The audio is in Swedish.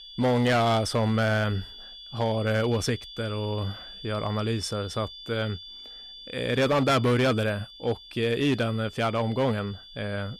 många som eh, har åsikter och gör analyser. Så att eh, redan där började det och eh, i den fjärde omgången,